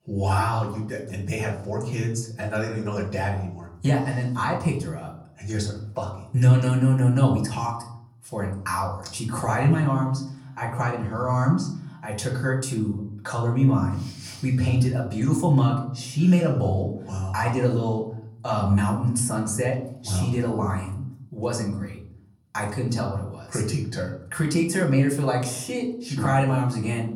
Wow, you d- and they had four kids, and now they don't even know their dad anymore. Yeah, and then I picked her up, and you guys started fucking. No, no, no, no, no. We talked for an hour. She cried in my arms. I cried in her arms. I took her to. Color me mine. We painted a beautiful mug. She made a bowl. Wow. I did a little uh, mountain sunset. Wow. She did a lion. Wasn't great. I couldn't tell what it was. Critiqued her. Critiqued her, made her feel like shit. She shit. cried in my arms again.